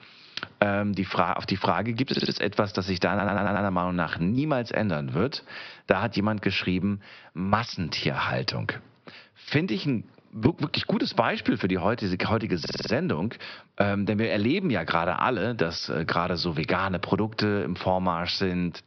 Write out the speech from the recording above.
ähm, die Fra- auf die Frage, gibt es etwas, das sich deiner Meinung nach niemals ändern wird? Da hat jemand geschrieben, Massentierhaltung. Finde ich ein wirklich gutes Beispiel für die heutige Sendung. Ähm, denn wir erleben ja gerade alle, dass äh, gerade so vegane Produkte im Vormarsch sind,